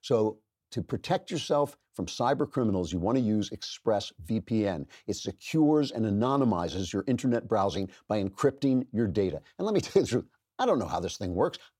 So to protect yourself from cyber criminals, you want to use ExpressVPN. It secures and anonymizes your internet browsing by encrypting your data. And let me tell you the truth. I don't know how this thing works.